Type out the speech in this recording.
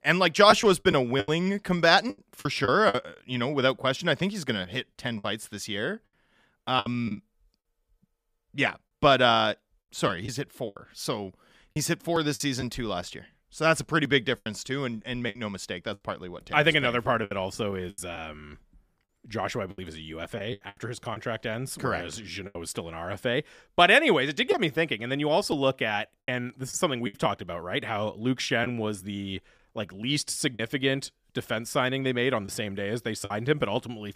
and like Joshua's been a willing combatant for sure uh, you know without question I think he's going to hit 10 fights this year um yeah but uh sorry he's hit 4 so he's hit 4 this season 2 last year so that's a pretty big difference too and and make no mistake that's partly what Taylor's I think another paying. part of it also is um Joshua, I believe, is a UFA after his contract ends. Correct. know is still an RFA. But, anyways, it did get me thinking. And then you also look at, and this is something we've talked about, right? How Luke Shen was the like least significant defense signing they made on the same day as they signed him, but ultimately